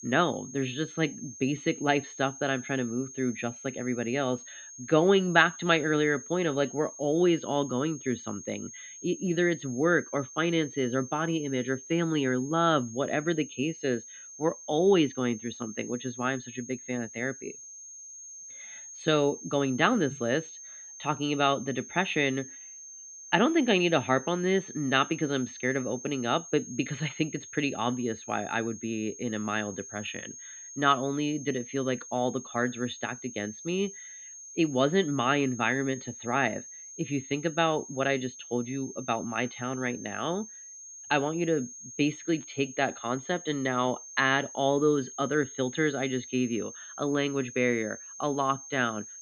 No, there's just like basic life stuff that I'm trying to move through, just like everybody else. Going back to my earlier point of like, we're always all going through something, e- either it's work or finances or body image or family or love, whatever the case is. We're always going through something, which is why I'm such a big fan of therapy. So, going down this list, talking about the depression, I don't think I need to harp on this, not because I'm scared of opening up, but because I think it's pretty obvious why I would be in a mild depression. Not only did it feel like all the cards were stacked against me, it wasn't my environment to thrive. If you think about what I just told you about my town right now, I want you to basically take that concept and now add all those other filters I just gave you a language barrier, a lockdown,